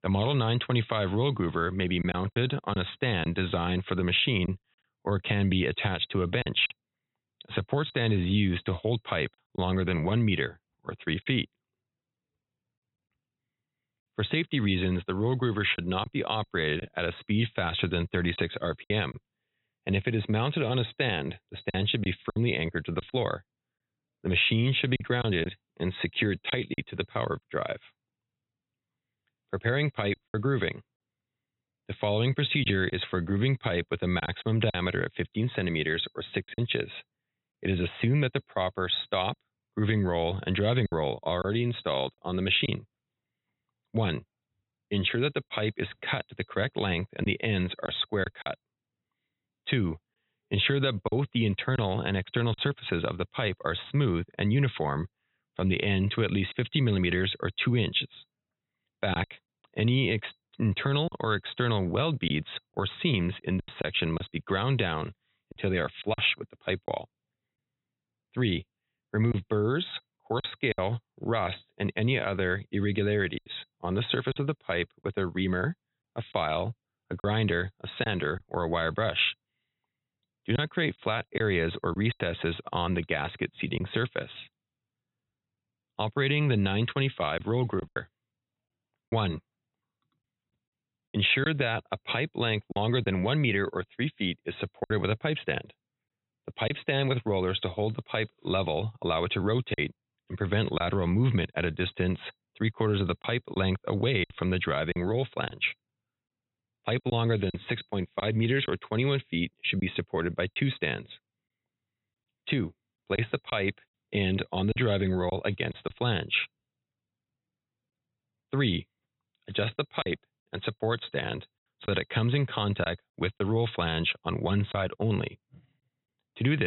The Model 925 roll groover may be mounted on a stand designed for the machine or can be attached to a bench. A support stand is used to hold pipe longer than 1 meter or 3 feet. For safety reasons, the roll groover should not be operated at a speed faster than 36 RPM. And if it is mounted on a stand, the stand should be firmly anchored to the floor. The machine should be grounded and secured tightly to the power drive. Preparing pipe for grooving. The following procedure is for a grooving pipe with a maximum diameter of 15 centimeters or 6 inches. It is assumed that the proper stop, grooving roll, and driving roll are already installed on the machine. 1. Ensure that the pipe is cut to the correct length and the ends are square cut. 2. Ensure that both the internal and external surfaces of the pipe are smooth and uniform from the end to at least 50 millimeters or 2 inches. Back, any ex- internal or external weld beads or seams in this section must be ground down until they are flush with the pipe wall. 3. Remove burrs, coarse scale, rust, and any other irregularities on the surface of the pipe with a reamer, a file, a grinder, a sander, or a wire brush. Do not create flat areas or recesses on the gasket seating surface. Operating the 925 Roll Groover 1. Ensure that a pipe length longer than 1 meter or 3 feet is supported with a pipe stand. The pipe stand with rollers to hold the pipe level, allow it to rotate, and prevent lateral movement at a distance 3 quarters of the pipe length away from the driving roll flange. Pipe longer than 6.5 meters or 21 feet should be supported by two stands. Two, place the pipe end on the driving roll against the flange. Three, adjust the pipe and support stand so that it comes in contact with the roll flange on one side only. To do